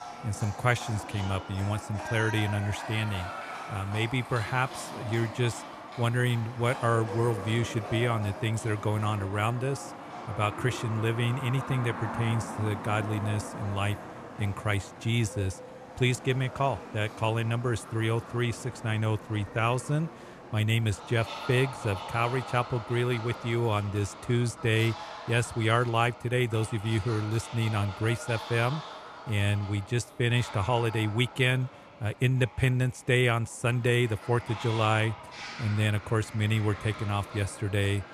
and some questions came up, and you want some clarity and understanding. Uh, maybe perhaps you're just wondering what our worldview should be on the things that are going on around us, about Christian living, anything that pertains to the godliness and life in Christ Jesus please give me a call that calling number is 303-690-3000 my name is jeff figs of calvary chapel greeley with you on this tuesday yes we are live today those of you who are listening on grace fm and we just finished a holiday weekend uh, independence day on sunday the fourth of july and then of course many were taken off yesterday